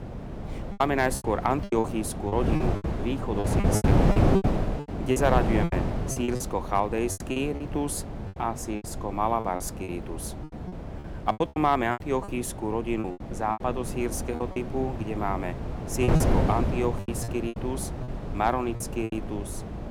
Máme najskôr Antiochíjskú rodinu východosírskeho typu, kde zaradujeme sírsko-chaldejský rítus a sírsko-malavarský rítus. A potom máme antiochísku rodinu západosírskeho typu, kde máme sírsko-antiochísky rítus, maronický rítus